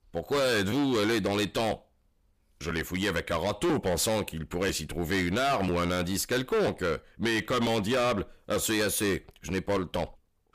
Pourquoi êtes vous allé dans les temps? Je l'ai fouillé avec un râteau, pensant qu'il pourrait s'y trouver une arme ou un indice quelconque, mais comme en diable, assez assez, je n'ai pas le temps.